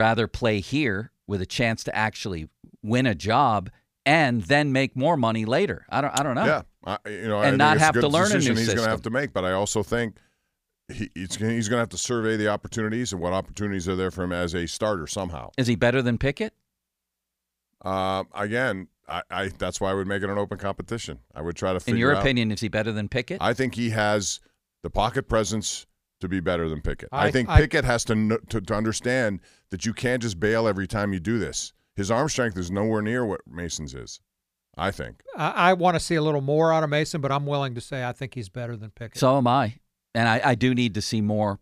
play here with a chance to actually win a job and then make more money later? I don't—I don't know. Yeah, I, you know, and I not have to learn a new He's going to have to make, but I also think. He, he's going to have to survey the opportunities and what opportunities are there for him as a starter somehow. Is he better than Pickett? Uh, again, I, I, that's why I would make it an open competition. I would try to figure out. In your out, opinion, is he better than Pickett? I think he has the pocket presence to be better than Pickett. I, I think I, Pickett has to, to, to understand that you can't just bail every time you do this. His arm strength is nowhere near what Mason's is, I think. I, I want to see a little more out of Mason, but I'm willing to say I think he's better than Pickett. So am I. And I, I do need to see more